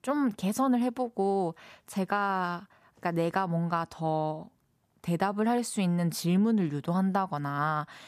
좀 개선을 해보고 제가, 그러니까 내가 뭔가 더 대답을 할수 있는 질문을 유도한다거나,